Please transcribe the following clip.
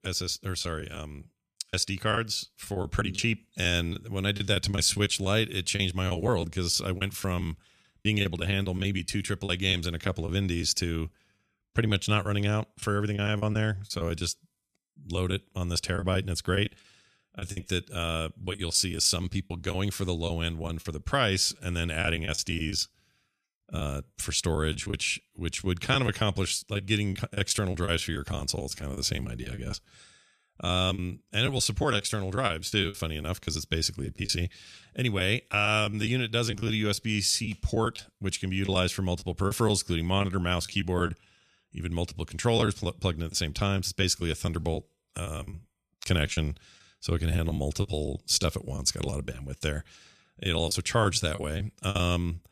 SS or sorry, um, SD cards for pretty mm-hmm. cheap. And when I did that to my Switch Lite, it changed my whole world because I went from being able to handle maybe two AAA games and a couple of Indies to pretty much not running out for everything I have on there. So I just load it on this terabyte, and it's great. I think that uh, what you'll see is some people going for the low end one for the price, and then adding SDS. Uh, for storage which which would kind of accomplish like getting external drives for your console it's kind of the same idea I guess um and it will support external drives too funny enough because it's basically a PC anyway um the unit does include a USB-C port which can be utilized for multiple peripherals including monitor mouse keyboard even multiple controllers pl- plugged in at the same time so it's basically a thunderbolt um connection so it can handle multiple stuff at once got a lot of bandwidth there it'll also charge that way um